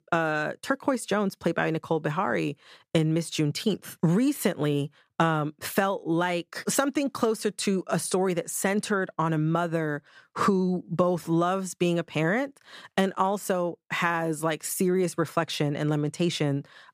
uh, Turquoise Jones, played by Nicole Bihari in Miss Juneteenth recently. Um, felt like something closer to a story that centered on a mother who both loves being a parent and also has like serious reflection and lamentation